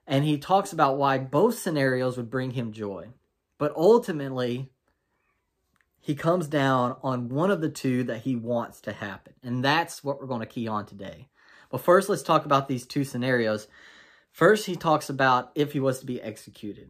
And he talks about why both scenarios would bring him joy. But ultimately, he comes down on one of the two that he wants to happen. And that's what we're going to key on today. But first, let's talk about these two scenarios. First, he talks about if he was to be executed